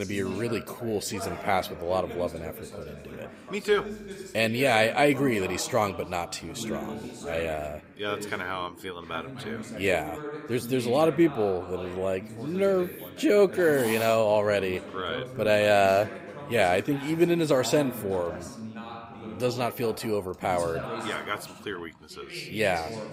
be a really cool season pass with a lot of love and effort put into it. Me too. And yeah, I, I agree that he's strong but not too strong. I uh Yeah, that's kinda how I'm feeling about him too. Yeah. There's there's a lot of people that are like nerf joker, you know, already. Right. But I uh yeah, I think even in his arsene form does not feel too overpowered. Yeah, got some clear weaknesses. Yeah.